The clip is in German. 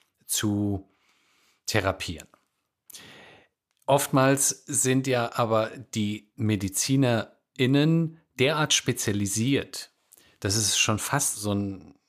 zu therapieren. Oftmals sind ja aber die Mediziner innen derart spezialisiert, dass es schon fast so ein